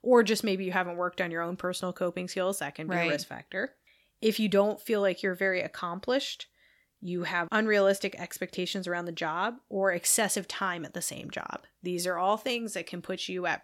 or just maybe you haven't worked on your own personal coping skills, that can be right. a risk factor. If you don't feel like you're very accomplished, you have unrealistic expectations around the job or excessive time at the same job. These are all things that can put you at